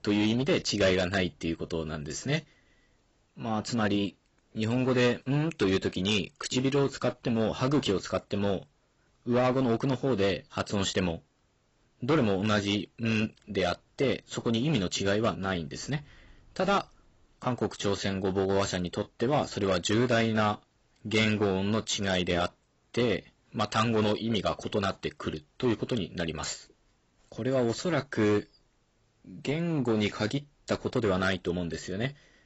という意味で違いがないっていうことなんですねまあつまり日本語で「ん」という時に唇を使っても歯茎を使っても上顎の奥の方で発音してもどれも同じ「ん」であってそこに意味の違いはないんですねただ韓国朝鮮語母語話者にとってはそれは重大な言語音の違いであってまあ、単語の意味が異なってくるということになります。これはおそらく言語に限ったことではないと思うんですよね